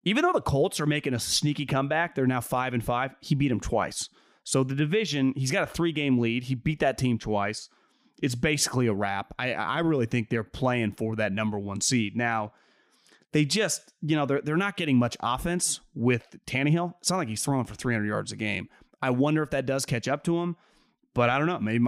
even though the Colts are making a sneaky comeback, they're now 5 and 5. He beat them twice. So the division, he's got a three game lead. He beat that team twice. It's basically a wrap. I, I really think they're playing for that number one seed. Now they just, you know, they're they're not getting much offense with Tannehill. It's not like he's throwing for three hundred yards a game. I wonder if that does catch up to him. But I don't know. Maybe